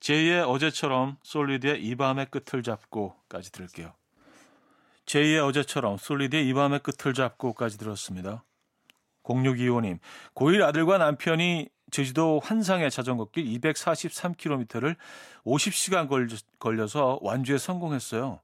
제2의 어제처럼 솔리드의 이밤의 끝을 잡고까지 들을게요. 제2의 어제처럼 솔리드의 이밤의 끝을 잡고까지 들었습니다. 공6 2호님 고1 아들과 남편이 제주도 환상의 자전거길 243km를 50시간 걸, 걸려서 완주에 성공했어요.